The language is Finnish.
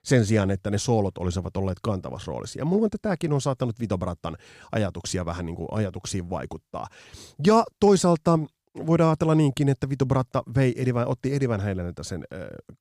sen sijaan, että ne soolot olisivat olleet kantavassa roolissa. on, tämäkin on saattanut Vito Brattan ajatuksia vähän niin kuin ajatuksiin vaikuttaa. Ja toisaalta voidaan ajatella niinkin, että Vito Bratta vei edivän, otti edivän häilennetä sen ö,